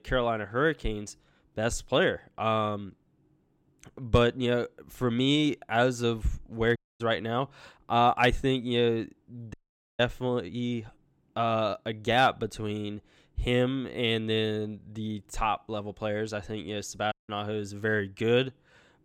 Carolina Hurricanes best player um, but you know for me as of where is right now uh, I think you know there's definitely uh, a gap between him and then the top level players I think you know Sebastian Aho is very good